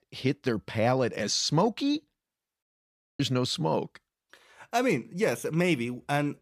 hit their palate as smoky, there's no smoke? I mean, yes, maybe. And,